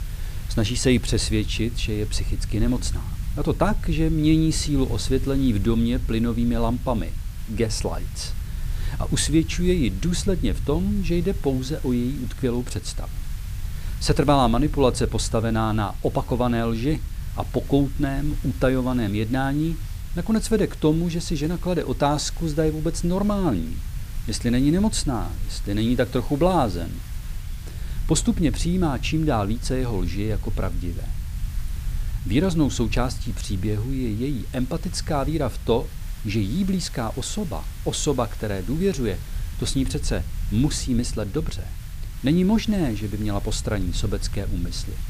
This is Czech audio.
Snaží se jí přesvědčit, že je psychicky nemocná. A to tak, že mění sílu osvětlení v domě plynovými lampami. Gaslights. A usvědčuje ji důsledně v tom, že jde pouze o její utkvělou představu. Setrvalá manipulace postavená na opakované lži a pokoutném, utajovaném jednání nakonec vede k tomu, že si žena klade otázku, zda je vůbec normální, jestli není nemocná, jestli není tak trochu blázen. Postupně přijímá čím dál více jeho lži jako pravdivé. Výraznou součástí příběhu je její empatická víra v to, že jí blízká osoba, osoba, které důvěřuje, to s ní přece musí myslet dobře. Není možné, že by měla postraní sobecké úmysly.